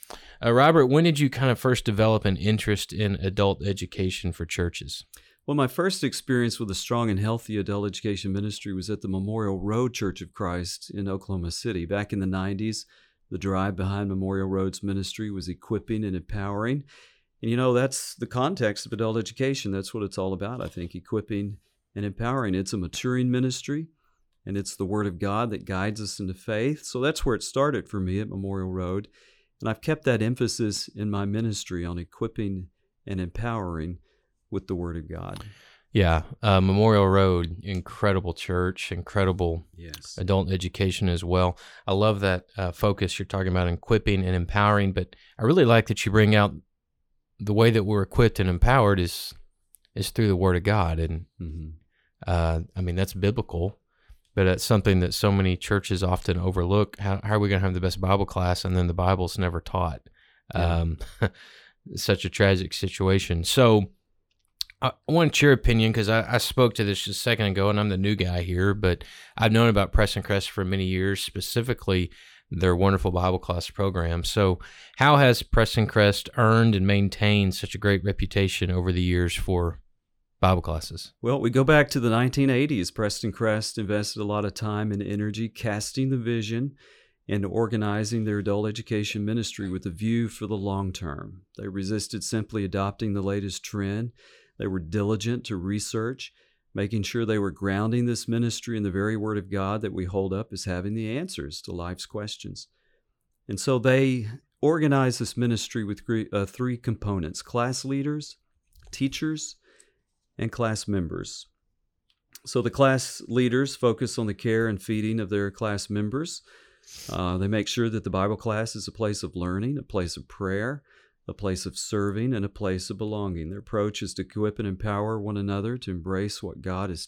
uh, Robert, when did you kind of first develop an interest in adult education for churches? Well, my first experience with a strong and healthy adult education ministry was at the Memorial Road Church of Christ in Oklahoma City. Back in the 90s, the drive behind Memorial Road's ministry was equipping and empowering. And you know, that's the context of adult education. That's what it's all about, I think, equipping and empowering. It's a maturing ministry, and it's the Word of God that guides us into faith. So that's where it started for me at Memorial Road. And I've kept that emphasis in my ministry on equipping and empowering. With the word of God. Yeah. Uh, Memorial Road, incredible church, incredible yes. adult education as well. I love that uh, focus you're talking about, in equipping and empowering, but I really like that you bring out the way that we're equipped and empowered is, is through the word of God. And mm-hmm. uh, I mean, that's biblical, but it's something that so many churches often overlook. How, how are we going to have the best Bible class and then the Bible's never taught? Yeah. Um, it's such a tragic situation. So, I want your opinion because I, I spoke to this just a second ago, and I'm the new guy here, but I've known about Preston Crest for many years, specifically their wonderful Bible class program. So, how has Preston Crest earned and maintained such a great reputation over the years for Bible classes? Well, we go back to the 1980s. Preston Crest invested a lot of time and energy casting the vision and organizing their adult education ministry with a view for the long term. They resisted simply adopting the latest trend. They were diligent to research, making sure they were grounding this ministry in the very word of God that we hold up as having the answers to life's questions. And so they organized this ministry with three components class leaders, teachers, and class members. So the class leaders focus on the care and feeding of their class members. Uh, they make sure that the Bible class is a place of learning, a place of prayer a place of serving and a place of belonging. Their approach is to equip and empower one another to embrace what God is